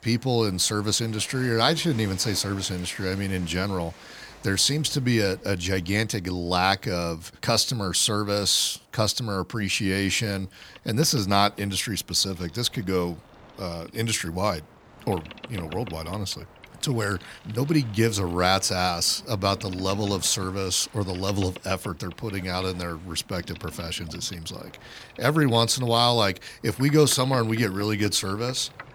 people in service industry, or I shouldn't even say service industry. I mean, in general, there seems to be a, a gigantic lack of customer service, customer appreciation, and this is not industry specific. This could go uh, industry wide, or you know, worldwide. Honestly. To where nobody gives a rat's ass about the level of service or the level of effort they're putting out in their respective professions, it seems like. Every once in a while, like if we go somewhere and we get really good service,